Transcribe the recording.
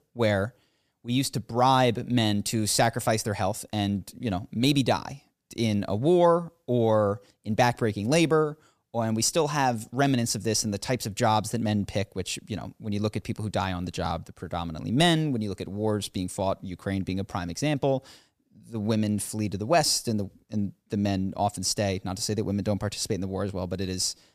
where we used to bribe men to sacrifice their health and, you know, maybe die in a war or in backbreaking labor, or, and we still have remnants of this in the types of jobs that men pick, which, you know, when you look at people who die on the job, the predominantly men, when you look at wars being fought, Ukraine being a prime example, the women flee to the West and the and the men often stay. Not to say that women don't participate in the war as well, but it is